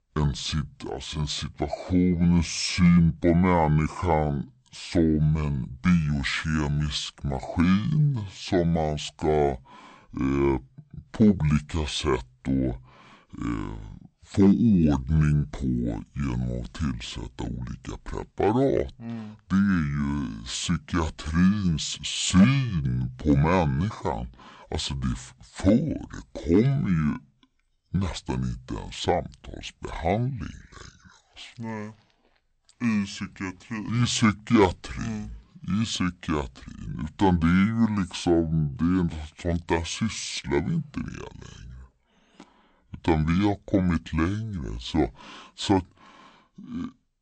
en situation, en syn på människan som en biokemisk maskin som man ska eh, på olika sätt då, eh, få ordning på genom att tillsätta olika preparat. Mm. Det är ju psykiatrins syn på människan. Alltså det förekommer ju nästan inte en samtalsbehandling längre. Alltså. Nej, I psykiatrin. I psykiatrin, mm. I psykiatrin. Utan det är ju liksom, det är något sånt där sysslar vi inte med längre. Utan vi har kommit längre. Så, så att... Eh,